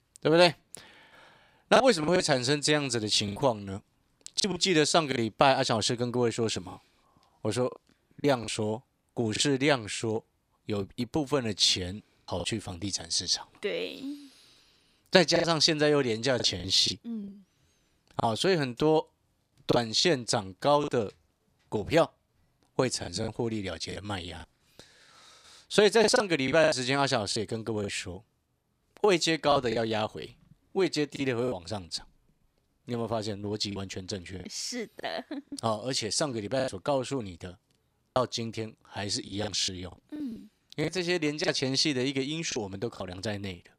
对不对？那为什么会产生这样子的情况呢？记不记得上个礼拜阿翔老师跟各位说什么？我说量说股市量说有一部分的钱跑去房地产市场。对，再加上现在又廉价钱息，嗯，好、哦，所以很多短线涨高的股票会产生获利了结的卖压。所以在上个礼拜的时间，阿翔老师也跟各位说。未接高的要压回，未接低的会往上涨。你有没有发现逻辑完全正确？是的、哦，啊，而且上个礼拜所告诉你的，到今天还是一样适用。嗯，因为这些廉价前戏的一个因素，我们都考量在内的